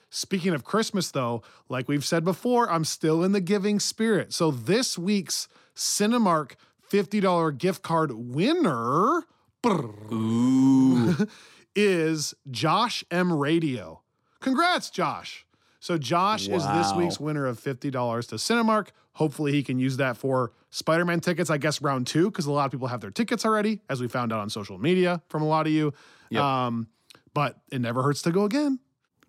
speaking of Christmas though, like we've said before, I'm still in the giving spirit. So this week's Cinemark $50 gift card winner brrr, Ooh. is Josh M Radio. Congrats, Josh. So Josh wow. is this week's winner of $50 to Cinemark. Hopefully he can use that for Spider-Man tickets. I guess round two, because a lot of people have their tickets already, as we found out on social media from a lot of you. Yep. Um, but it never hurts to go again.